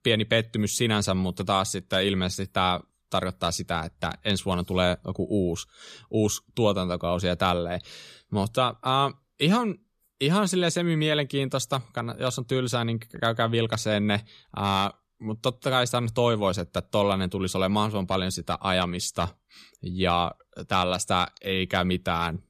pieni pettymys sinänsä, mutta taas sitten ilmeisesti tämä tarkoittaa sitä, että ensi vuonna tulee joku uusi, uusi tuotantokausi ja tälleen. Mutta äh, ihan – ihan silleen semmi mielenkiintoista Jos on tylsää, niin käykää vilkaseen Mutta totta kai toivoisi, että tollainen tulisi olemaan mahdollisimman paljon sitä ajamista. Ja tällaista ei mitään